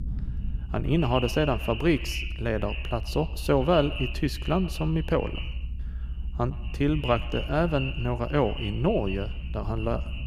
Han innehade sedan fabriksledarplatser såväl i Tyskland som i Polen. Han tillbragte även några år i Norge, där han